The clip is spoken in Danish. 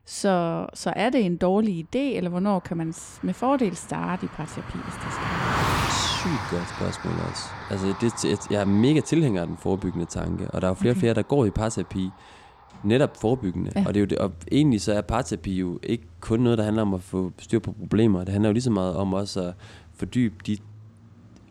Så, så er det en dårlig idé, eller hvornår kan man med fordel starte i parterapi, hvis det skal være? Sygt godt spørgsmål også. Altså, det, jeg er mega tilhænger af den forebyggende tanke, og der er jo flere okay. og flere, der går i parterapi, netop forebyggende. Ja. Og, det er jo det, og egentlig så er parterapi jo ikke kun noget, der handler om at få styr på problemer. Det handler jo lige så meget om også at fordybe de